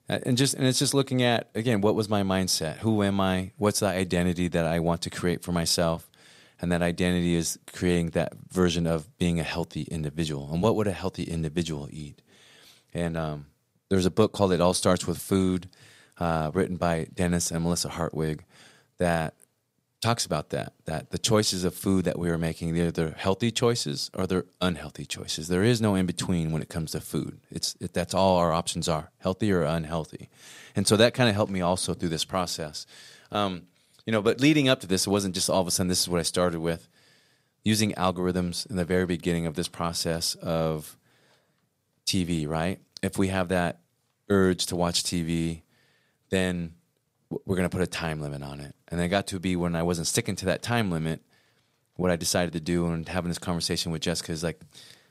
And just and it's just looking at again, what was my mindset? Who am I? What's the identity that I want to create for myself? And that identity is creating that version of being a healthy individual. And what would a healthy individual eat? And um, there's a book called It All Starts with Food uh, written by Dennis and Melissa Hartwig that talks about that, that the choices of food that we are making, they're either healthy choices or they're unhealthy choices. There is no in-between when it comes to food. It's, it, that's all our options are, healthy or unhealthy. And so that kind of helped me also through this process. Um, you know, but leading up to this, it wasn't just all of a sudden, this is what I started with, using algorithms in the very beginning of this process of TV, right? If we have that urge to watch TV, then... We're going to put a time limit on it. And it got to be when I wasn't sticking to that time limit, what I decided to do and having this conversation with Jessica is like,